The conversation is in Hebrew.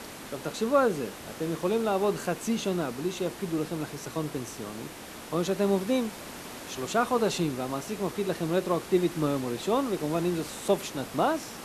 עכשיו תחשבו על זה, אתם יכולים לעבוד חצי שנה בלי שיפקידו לכם לחיסכון פנסיוני, או שאתם עובדים שלושה חודשים והמעסיק מפקיד לכם רטרואקטיבית מהיום הראשון, וכמובן אם זה סוף שנת מס,